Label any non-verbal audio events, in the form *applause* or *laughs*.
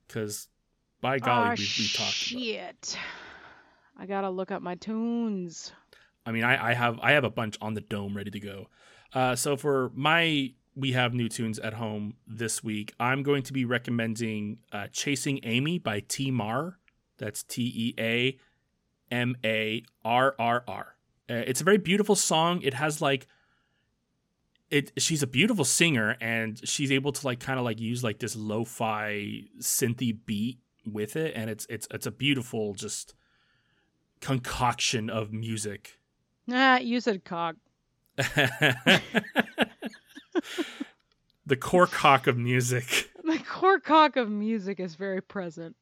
Cause by golly, oh, we, we shit. talked. About it. I gotta look up my tunes. I mean I, I have I have a bunch on the dome ready to go. Uh, so for my we have new tunes at home this week. I'm going to be recommending uh, Chasing Amy by Tmar. That's T E A M A R R uh, R. It's a very beautiful song. It has like it she's a beautiful singer and she's able to like kind of like use like this lo-fi synthy beat with it and it's it's it's a beautiful just concoction of music. Nah, you said cock. *laughs* *laughs* the core cock of music. The core cock of music is very present.